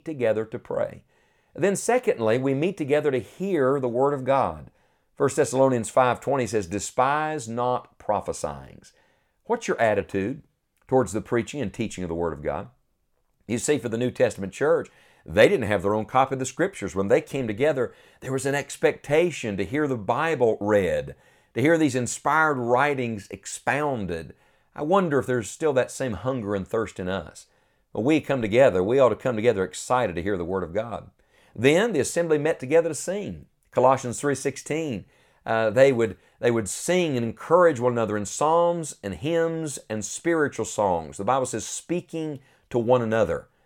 together to pray. And then secondly, we meet together to hear the Word of God. 1 Thessalonians 5.20 says, Despise not prophesying. What's your attitude? towards the preaching and teaching of the word of god you see for the new testament church they didn't have their own copy of the scriptures when they came together there was an expectation to hear the bible read to hear these inspired writings expounded. i wonder if there's still that same hunger and thirst in us when we come together we ought to come together excited to hear the word of god then the assembly met together to sing colossians three uh, sixteen they would. They would sing and encourage one another in psalms and hymns and spiritual songs. The Bible says, speaking to one another.